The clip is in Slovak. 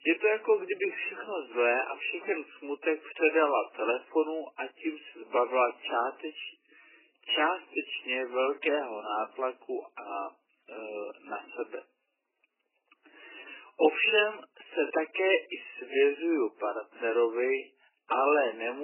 Je to jako kdybych všechno zlé a všechen smutek předala telefonu a tím se zbavila částečně velkého nátlaku a e, na sebe. Ovšem se také i svěřuju partnerovi, ale